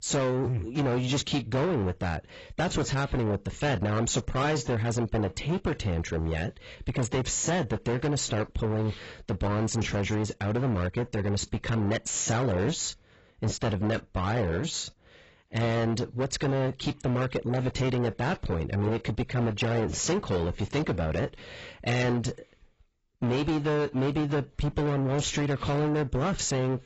so you know you just keep going with that that's what's happening with the fed now i'm surprised there hasn't been a taper tantrum yet because they've said that they're going to start pulling the bonds and treasuries out of the market they're going to become net sellers instead of net buyers and what's going to keep the market levitating at that point i mean it could become a giant sinkhole if you think about it and maybe the maybe the people on wall street are calling their bluff saying